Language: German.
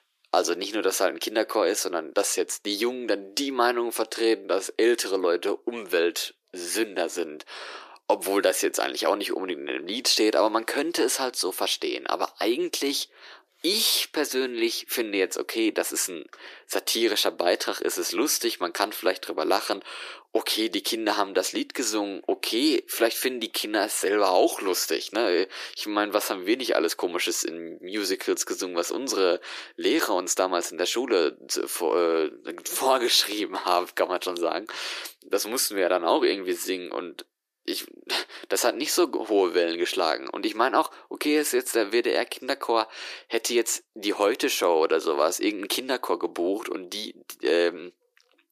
Also nicht nur, dass halt ein Kinderchor ist, sondern dass jetzt die Jungen dann die Meinung vertreten, dass ältere Leute Umweltsünder sind. Obwohl das jetzt eigentlich auch nicht unbedingt im Lied steht, aber man könnte es halt so verstehen. Aber eigentlich, ich persönlich finde jetzt, okay, das ist ein satirischer Beitrag, ist es lustig, man kann vielleicht drüber lachen, okay, die Kinder haben das Lied gesungen, okay, vielleicht finden die Kinder es selber auch lustig. Ne? Ich meine, was haben wir nicht alles Komisches in Musicals gesungen, was unsere Lehrer uns damals in der Schule vor, äh, vorgeschrieben haben, kann man schon sagen. Das mussten wir ja dann auch irgendwie singen und ich das hat nicht so hohe Wellen geschlagen und ich meine auch okay es jetzt der WDR Kinderchor hätte jetzt die heute show oder sowas irgendeinen Kinderchor gebucht und die ähm,